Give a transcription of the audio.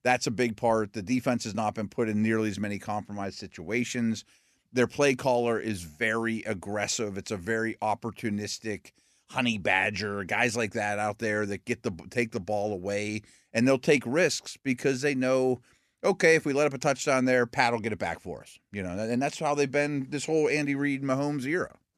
That's a big part. The defense has not been put in nearly as many compromised situations. Their play caller is very aggressive. It's a very opportunistic, honey badger guys like that out there that get the take the ball away and they'll take risks because they know, okay, if we let up a touchdown there, Pat'll get it back for us, you know. And that's how they've been this whole Andy Reid, Mahomes era.